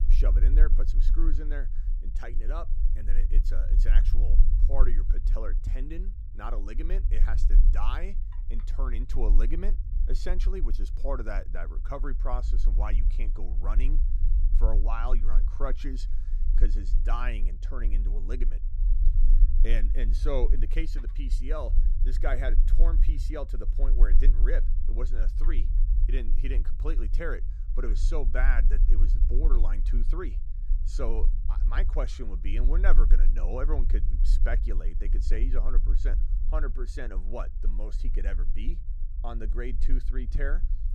shove it in there, put some screws in there and tighten it up, and then it, it's a it's an actual part of your patellar tendon, not a ligament. It has to die and turn into a ligament essentially which is part of that, that recovery process and why you can't go running for a while you're on crutches cuz it's dying and turning into a ligament. And and so in the case of the PCL, this guy had a torn PCL to the point where it didn't rip. It wasn't a 3. He didn't he didn't completely tear it, but it was so bad that it was borderline 2 3. So my question would be and we're never going to know. Everyone could speculate. They could say he's 100% 100% of what? The most he could ever be? On the grade two three tear,